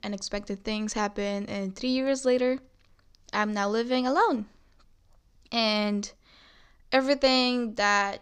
unexpected things happen. and three years later, I'm now living alone. And everything that,